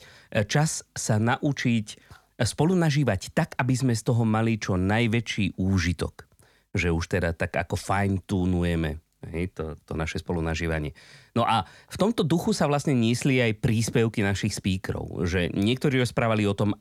čas sa naučiť spolunažívať tak, aby sme z toho mali čo najväčší úžitok. Že už teda tak ako fine tunujeme to, to naše spolunažívanie. No a v tomto duchu sa vlastne niesli aj príspevky našich spíkrov, Že niektorí rozprávali o tom,